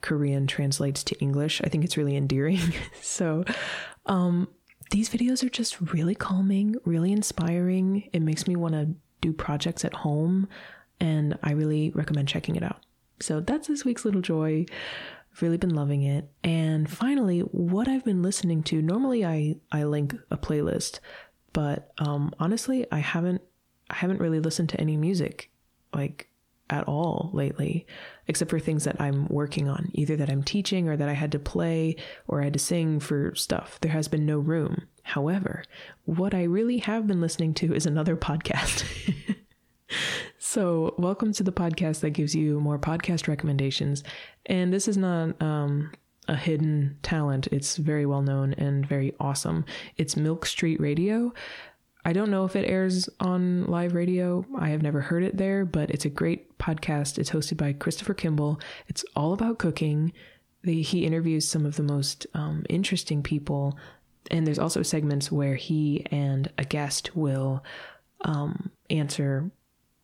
Korean translates to English. I think it's really endearing. so um, these videos are just really calming, really inspiring. It makes me wanna do projects at home, and I really recommend checking it out. So that's this week's little joy. I've really been loving it. And finally, what I've been listening to, normally I, I link a playlist, but um, honestly I haven't I haven't really listened to any music like at all lately, except for things that I'm working on, either that I'm teaching or that I had to play or I had to sing for stuff. There has been no room. However, what I really have been listening to is another podcast. so, welcome to the podcast that gives you more podcast recommendations. And this is not um, a hidden talent, it's very well known and very awesome. It's Milk Street Radio i don't know if it airs on live radio i have never heard it there but it's a great podcast it's hosted by christopher kimball it's all about cooking the, he interviews some of the most um, interesting people and there's also segments where he and a guest will um, answer